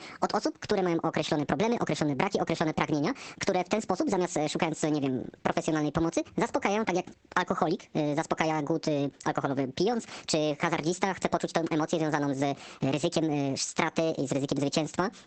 od osób, które mają określone problemy, określone braki, określone pragnienia, które w ten sposób, zamiast szukając, nie wiem, profesjonalnej pomocy, zaspokajają, tak jak. Alkoholik zaspokaja głód alkoholowy, pijąc, czy hazardista chce poczuć tą emocję związaną z ryzykiem straty, i z ryzykiem zwycięstwa